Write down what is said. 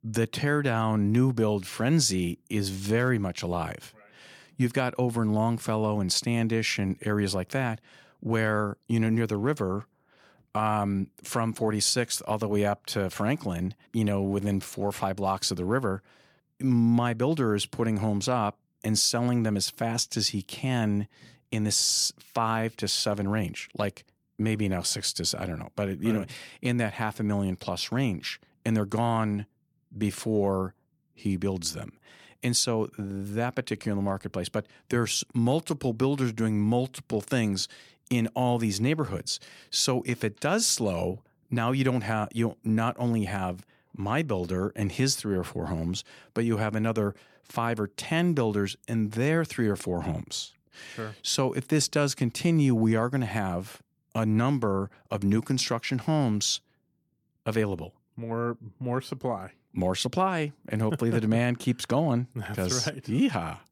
the tear down, new build frenzy is very much alive. Right. You've got over in Longfellow and Standish and areas like that, where you know near the river. Um, from 46th all the way up to Franklin, you know, within four or five blocks of the river, my builder is putting homes up and selling them as fast as he can in this five to seven range, like maybe now six to I don't know, but it, right. you know, in that half a million plus range, and they're gone before he builds them, and so that particular marketplace. But there's multiple builders doing multiple things in all these neighborhoods. So if it does slow, now you don't have you not only have my builder and his three or four homes, but you have another five or 10 builders and their three or four homes. Sure. So if this does continue, we are going to have a number of new construction homes available. More more supply. More supply and hopefully the demand keeps going. That's right. Yeehaw. Yeah.